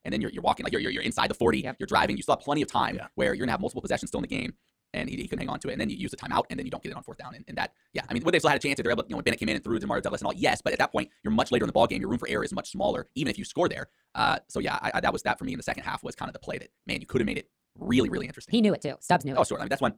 and then you're you're walking like you're you're, you're inside the forty. Yep. You're driving. You still have plenty of time yeah. where you're going to have multiple possessions still in the game, and he he couldn't hang on to it. And then you use the timeout, and then you don't get it on fourth down. And and that yeah, I mean would they've still had a chance if they're able to you know when Bennett came in and threw it to Mario Douglas and all yes, but at that point you're much later in the ball game. Your room for error is much smaller, even if you score there. Uh, so yeah, I, I that was that for me in the second half was kind of the play that. Man you could have made it really really interesting he knew it too Stubbs knew it oh sure I mean that's one